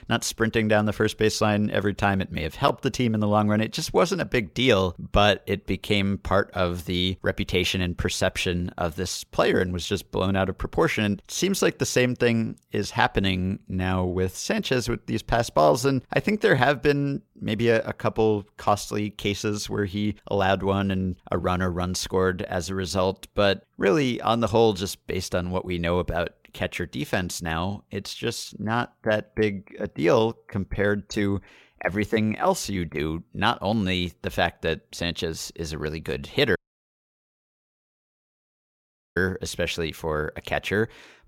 not sprinting down the first baseline every time, it may have helped the team in the long run. It just wasn't a big deal, but it became part of the reputation and perception of this player, and was just blown out of proportion. It seems like the same thing is happening now with Sanchez with these pass balls, and I think there have been maybe a, a couple costly cases where he allowed one and a runner run scored as a result but really on the whole just based on what we know about catcher defense now it's just not that big a deal compared to everything else you do not only the fact that Sanchez is a really good hitter especially for a catcher